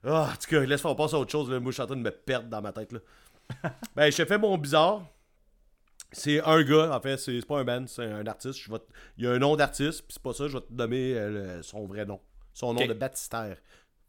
Oh, en tout cas laisse-moi passer à autre chose le je suis en train de me perdre dans ma tête là ben je fais mon bizarre c'est un gars en fait c'est, c'est pas un band c'est un artiste te, il y a un nom d'artiste puis c'est pas ça je vais te donner euh, son vrai nom son okay. nom de baptistère.